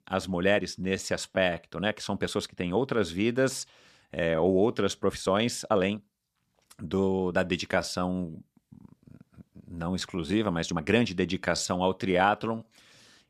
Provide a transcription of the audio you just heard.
as mulheres nesse aspecto né que são pessoas que têm outras vidas é, ou outras profissões além do da dedicação não exclusiva, mas de uma grande dedicação ao triatlon,